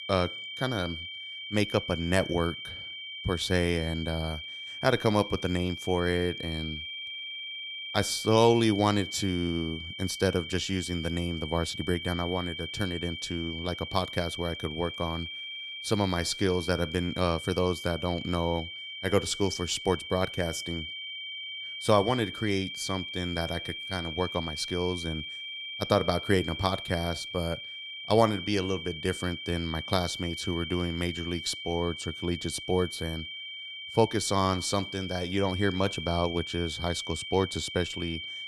to uh, kind of make up a network per se and uh had to come up with a name for it and I slowly wanted to instead of just using the name the varsity breakdown I wanted to turn it into like a podcast where I could work on some of my skills that have been uh, for those that don't know I go to school for sports broadcasting so I wanted to create something that I could kind of work on my skills and I thought about creating a podcast but I wanted to be a little bit different than my classmates who were doing major league sports or collegiate sports and Focus on something that you don't hear much about, which is high school sports, especially